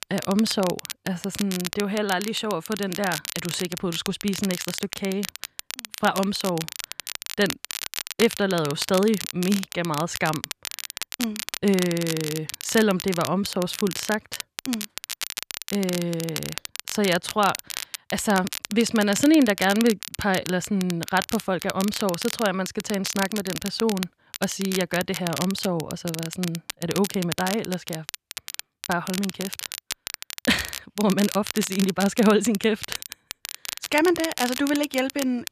af omsorg. Altså sådan, Det er jo heller aldrig sjovt at få den der, er du sikker på, at du skulle spise en ekstra stykke kage fra omsorg. Den efterlader jo stadig mega meget skam. Mm. Øh, selvom det var omsorgsfuldt sagt. Mm. Øh, så jeg tror, altså, hvis man er sådan en, der gerne vil ret på folk af omsorg, så tror jeg, man skal tage en snak med den person og sige, jeg gør det her omsorg, og så være sådan, er det okay med dig, eller skal jeg bare holde min kæft? Hvor man oftest egentlig bare skal holde sin kæft. Skal man det? Altså du vil ikke hjælpe en